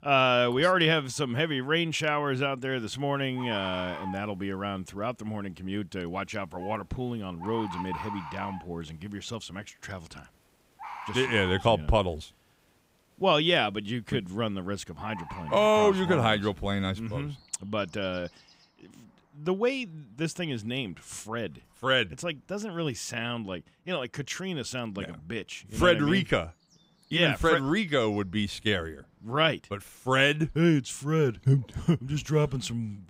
Uh we already have some heavy rain showers out there this morning uh and that'll be around throughout the morning commute. to Watch out for water pooling on roads amid heavy downpours and give yourself some extra travel time. Just yeah, shows, they're called you know. puddles. Well, yeah, but you could but, run the risk of hydroplaning. Oh, you waters. could hydroplane, I suppose. Mm-hmm. But uh f- the way this thing is named, Fred. Fred. It's like doesn't really sound like, you know, like Katrina sounds like yeah. a bitch. Frederica yeah Even fred, fred- would be scarier right but fred hey it's fred i'm, I'm just dropping some,